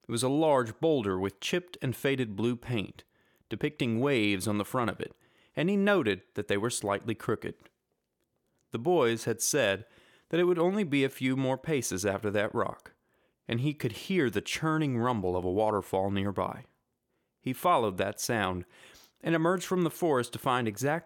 it was a large boulder with chipped and faded blue paint, depicting waves on the front of it, and he noted that they were slightly crooked. The boys had said that it would only be a few more paces after that rock. And he could hear the churning rumble of a waterfall nearby. He followed that sound and emerged from the forest to find